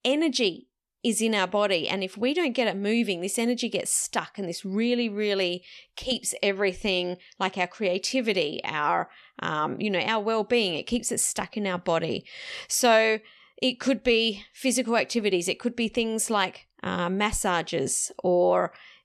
energy is is in our body and if we don't get it moving this energy gets stuck and this really really keeps everything like our creativity our um, you know our well-being it keeps it stuck in our body so it could be physical activities it could be things like uh, massages or